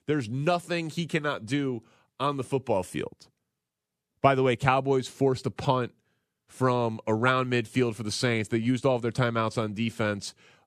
There's nothing he cannot do on the football field. By the way, Cowboys forced a punt from around midfield for the Saints. They used all of their timeouts on defense.